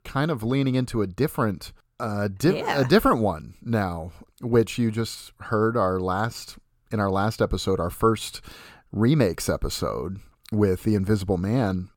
kind of leaning into a different, uh, di- yeah. a different one now, which you just heard our last in our last episode, our first remakes episode with the Invisible Man,